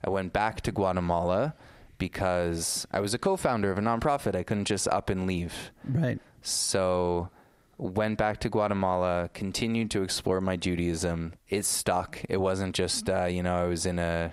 I went back to Guatemala because I was a co-founder of a nonprofit. I couldn't just up and leave. Right. So went back to Guatemala. Continued to explore my Judaism. It stuck. It wasn't just uh, you know I was in a